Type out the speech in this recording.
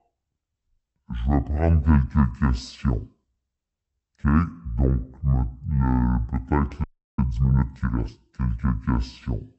je vais prendre quelques questions. Ok, donc le, le, peut-être les dix minutes qui restent. Quelques questions.